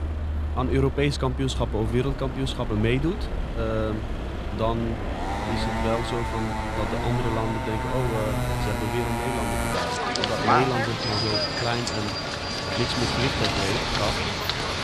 aan Europees kampioenschappen. of wereldkampioenschappen. meedoet. Uh, dan is het wel zo van. dat de andere landen denken. oh, uh, ze hebben weer een Nederlander erbij. Omdat Nederland. zeg maar zo klein. en. niks met gewicht even heeft gehad.